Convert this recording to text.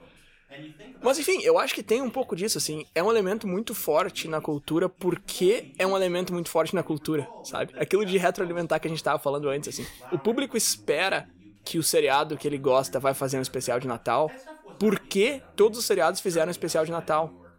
Mas enfim, eu acho que tem um pouco disso assim, é um elemento muito forte na cultura, porque é um elemento muito forte na cultura, sabe? Aquilo de retroalimentar que a gente estava falando antes assim. O público espera que o seriado que ele gosta vai fazer um especial de Natal, porque todos os seriados fizeram um especial de Natal,